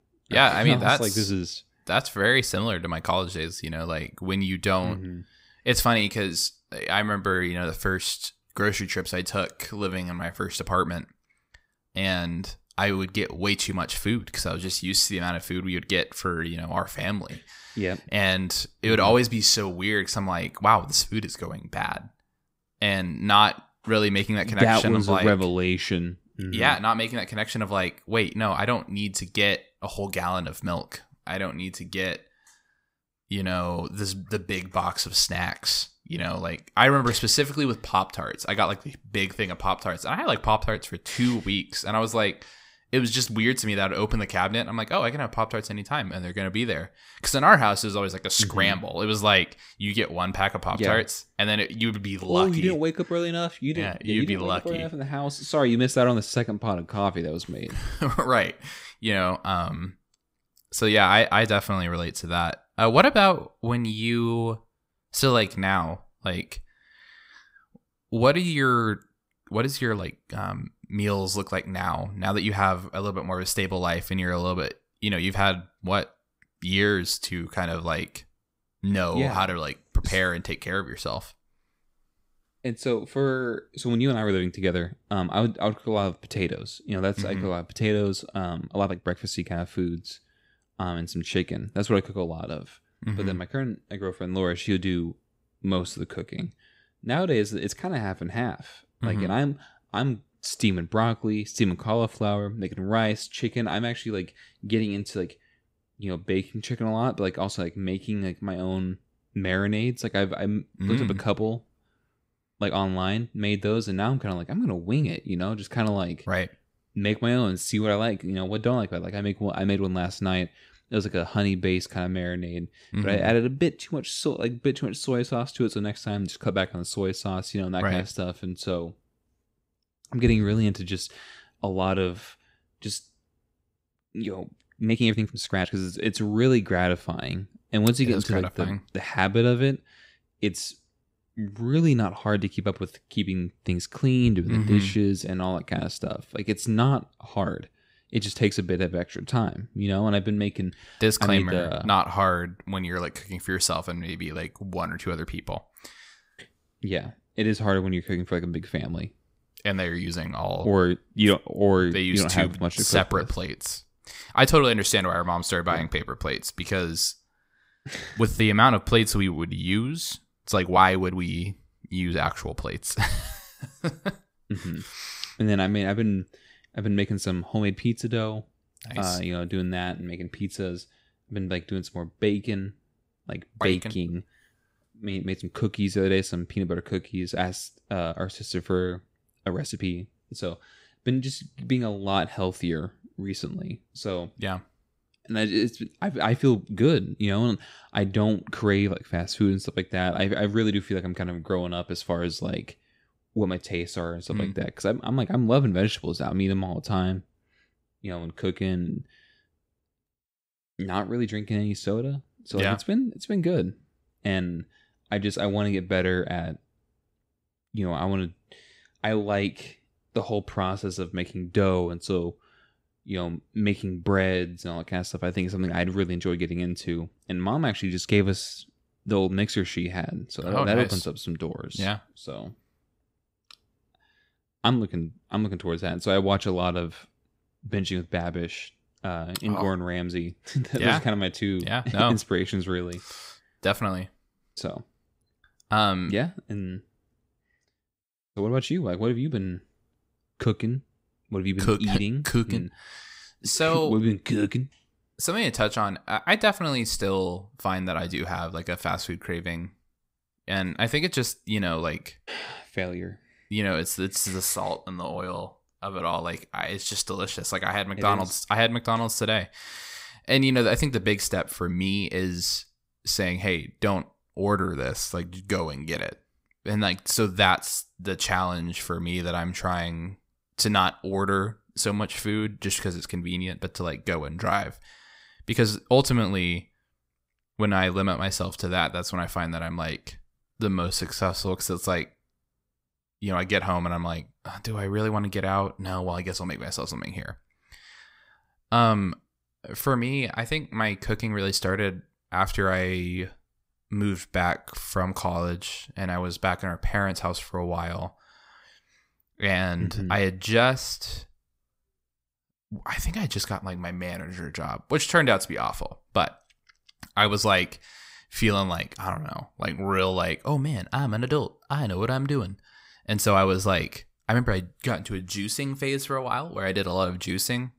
and I mean, I was, that's like, this is, that's very similar to my college days, you know, like when you don't, mm-hmm. it's funny because I remember, you know, the first grocery trips I took living in my first apartment and I would get way too much food because I was just used to the amount of food we would get for, you know, our family. Yeah. And it would mm-hmm. always be so weird because I'm like, wow, this food is going bad. And not, really making that connection that was of like revelation. Mm-hmm. Yeah, not making that connection of like wait, no, I don't need to get a whole gallon of milk. I don't need to get you know this the big box of snacks, you know, like I remember specifically with Pop-Tarts. I got like the big thing of Pop-Tarts and I had like Pop-Tarts for 2 weeks and I was like it was just weird to me that I'd open the cabinet. And I'm like, oh, I can have pop tarts anytime, and they're gonna be there. Because in our house, it was always like a scramble. Mm-hmm. It was like you get one pack of pop tarts, yeah. and then you would be lucky. Oh, you didn't wake up early enough. You didn't. Yeah, you'd, yeah, you'd be didn't lucky. Wake up early enough in the house. Sorry, you missed out on the second pot of coffee that was made. right. You know. um So yeah, I I definitely relate to that. Uh What about when you? So like now, like, what are your? What is your like? um meals look like now, now that you have a little bit more of a stable life and you're a little bit you know, you've had what years to kind of like know yeah. how to like prepare and take care of yourself. And so for so when you and I were living together, um I would I would cook a lot of potatoes. You know, that's mm-hmm. I cook a lot of potatoes, um a lot of like breakfasty kind of foods, um, and some chicken. That's what I cook a lot of. Mm-hmm. But then my current my girlfriend Laura, she'll do most of the cooking. Nowadays it's kinda of half and half. Like mm-hmm. and I'm I'm Steam and broccoli, steam and cauliflower, making rice, chicken. I'm actually like getting into like, you know, baking chicken a lot, but like also like making like my own marinades. Like I've I looked mm. up a couple, like online, made those, and now I'm kind of like I'm gonna wing it, you know, just kind of like right, make my own and see what I like, you know, what don't I like about. It. Like I make one, I made one last night. It was like a honey based kind of marinade, mm-hmm. but I added a bit too much so like a bit too much soy sauce to it. So next time, I just cut back on the soy sauce, you know, and that right. kind of stuff. And so. I'm getting really into just a lot of just, you know, making everything from scratch because it's it's really gratifying. And once you get into the the habit of it, it's really not hard to keep up with keeping things clean, doing the Mm -hmm. dishes, and all that kind of stuff. Like, it's not hard. It just takes a bit of extra time, you know? And I've been making disclaimer not hard when you're like cooking for yourself and maybe like one or two other people. Yeah, it is harder when you're cooking for like a big family and they're using all or you know or they use you two, two much separate with. plates i totally understand why our mom started buying yeah. paper plates because with the amount of plates we would use it's like why would we use actual plates mm-hmm. and then i mean i've been i've been making some homemade pizza dough nice. uh, you know doing that and making pizzas i've been like doing some more bacon like bacon. baking Made, made some cookies the other day, some peanut butter cookies. Asked uh, our sister for a recipe. So been just being a lot healthier recently. So yeah, and I it's, I, I feel good, you know. I don't crave like fast food and stuff like that. I, I really do feel like I'm kind of growing up as far as like what my tastes are and stuff mm-hmm. like that. Because I'm, I'm like I'm loving vegetables. I meet them all the time, you know, and cooking. Not really drinking any soda. So yeah. like, it's been it's been good, and. I just I want to get better at, you know I want to, I like the whole process of making dough and so, you know making breads and all that kind of stuff. I think is something I'd really enjoy getting into. And mom actually just gave us the old mixer she had, so that, oh, that nice. opens up some doors. Yeah. So, I'm looking I'm looking towards that. And so I watch a lot of, Benching with Babish, uh, In oh. Gordon Ramsay. that yeah. Was kind of my two yeah no. inspirations really. Definitely. So. Um, yeah, and so what about you? Like, what have you been cooking? What have you been cook, eating? Cooking. And, so we've been cooking. Something to touch on. I definitely still find that I do have like a fast food craving, and I think it's just you know like failure. You know, it's it's the salt and the oil of it all. Like, I, it's just delicious. Like, I had McDonald's. I had McDonald's today, and you know, I think the big step for me is saying, hey, don't order this like go and get it and like so that's the challenge for me that I'm trying to not order so much food just cuz it's convenient but to like go and drive because ultimately when I limit myself to that that's when I find that I'm like the most successful cuz it's like you know I get home and I'm like oh, do I really want to get out? No, well I guess I'll make myself something here. Um for me I think my cooking really started after I Moved back from college and I was back in our parents' house for a while. And mm-hmm. I had just, I think I just got like my manager job, which turned out to be awful. But I was like feeling like, I don't know, like real, like, oh man, I'm an adult. I know what I'm doing. And so I was like, I remember I got into a juicing phase for a while where I did a lot of juicing